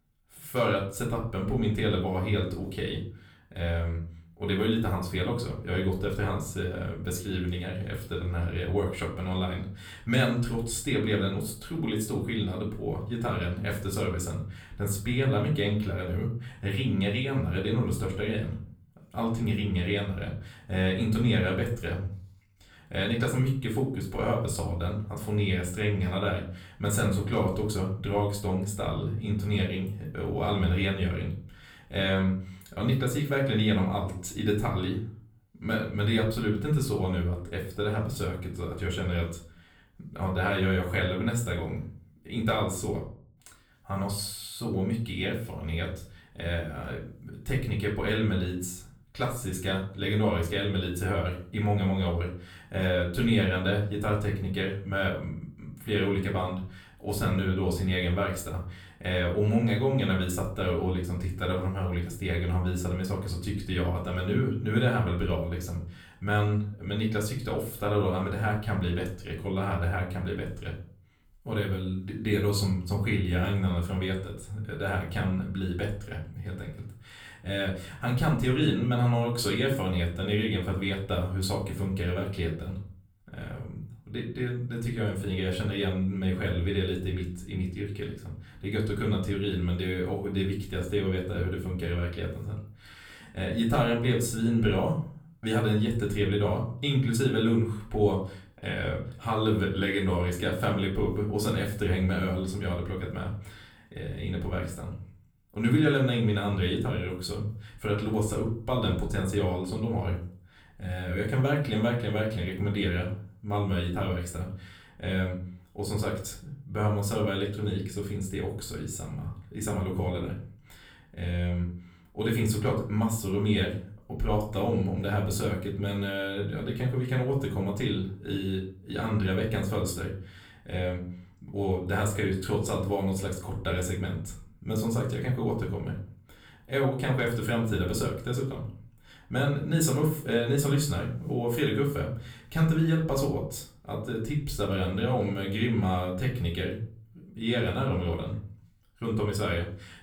för att setupen på min tele var helt okej. Okay. Eh, och det var ju lite hans fel också. Jag har ju gått efter hans beskrivningar efter den här workshopen online. Men trots det blev det en otroligt stor skillnad på gitarren efter servicen. Den spelar mycket enklare nu. Den ringer renare, det är nog den största grejen. Allting ringer renare. Eh, Intonerar bättre. Eh, Niklas har mycket fokus på översaden. att få ner strängarna där. Men sen såklart också dragstång, stall, intonering och allmän rengöring. Eh, och Niklas gick verkligen igenom allt i detalj, men, men det är absolut inte så nu att efter det här besöket att jag känner att ja, det här gör jag själv nästa gång. Inte alls så. Han har så mycket erfarenhet, eh, tekniker på Elmelids, klassiska, legendariska Elmelids i hör i många, många år. Eh, turnerande gitarrtekniker med flera olika band. Och sen nu då sin egen verkstad. Eh, och många gånger när vi satt där och liksom tittade på de här olika stegen och han visade mig saker så tyckte jag att nu, nu är det här väl bra. Liksom. Men, men Niklas tyckte ofta att det här kan bli bättre, kolla här, det här kan bli bättre. Och det är väl det då som, som skiljer Agnande från vetet. Det här kan bli bättre, helt enkelt. Eh, han kan teorin, men han har också erfarenheten i ryggen för att veta hur saker funkar i verkligheten. Eh, det, det, det tycker jag är en fin grej. Jag känner igen mig själv i det lite i mitt, i mitt yrke. Liksom. Det är gött att kunna teorin, men det, är, det viktigaste är att veta hur det funkar i verkligheten. Sen. Eh, gitarren blev svinbra. Vi hade en jättetrevlig dag, inklusive lunch på eh, halvlegendariska Family Pub och sen efterhäng med öl som jag hade plockat med eh, inne på verkstaden. Och nu vill jag lämna in mina andra gitarrer också för att låsa upp all den potential som de har. Eh, och jag kan verkligen, verkligen, verkligen rekommendera Malmö Gitarrverkstad. Eh, och som sagt, behöver man serva elektronik så finns det också i samma, i samma lokaler där. Eh, och det finns såklart massor och mer och prata om, om det här besöket, men det kanske vi kan återkomma till i, i andra veckans fölster. Eh, och det här ska ju trots allt vara något slags kortare segment. Men som sagt, jag kanske återkommer. Eh, och kanske efter framtida besök dessutom. Men ni som, Uff, eh, ni som lyssnar och Fredrik Uffe, kan inte vi hjälpas åt att tipsa varandra om grymma tekniker i era närområden runt om i Sverige?